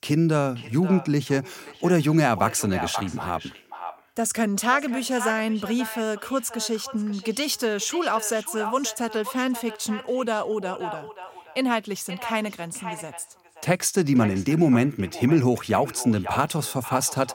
Kinder, Jugendliche oder junge Erwachsene geschrieben haben. Das können Tagebücher sein, Briefe, Kurzgeschichten, Gedichte, Schulaufsätze, Wunschzettel, Fanfiction oder, oder, oder. Inhaltlich sind keine Grenzen gesetzt. Texte, die man in dem Moment mit himmelhoch jauchzendem Pathos verfasst hat